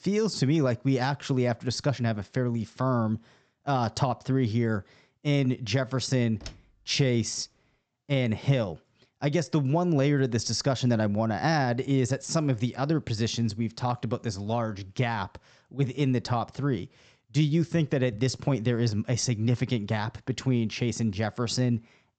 feels to me like we actually, after discussion, have a fairly firm uh, top three here in Jefferson, Chase, and Hill. I guess the one layer to this discussion that I want to add is that some of the other positions we've talked about this large gap within the top three. Do you think that at this point there is a significant gap between Chase and Jefferson